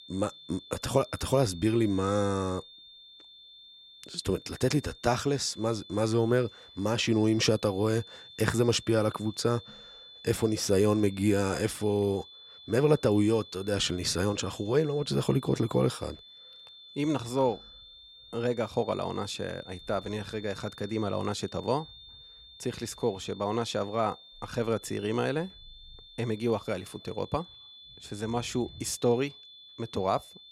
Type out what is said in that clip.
ما, אתה, יכול, אתה יכול להסביר לי מה... זאת אומרת, לתת לי את התכלס, מה, מה זה אומר, מה השינויים שאתה רואה, איך זה משפיע על הקבוצה, איפה ניסיון מגיע, איפה... מעבר לטעויות, אתה יודע, של ניסיון שאנחנו רואים, למרות לא שזה יכול לקרות לכל אחד. אם נחזור רגע אחורה לעונה שהייתה ונלך רגע אחד קדימה לעונה שתבוא, צריך לזכור שבעונה שעברה, החבר'ה הצעירים האלה, הם הגיעו אחרי אליפות אירופה, שזה משהו היסטורי מטורף,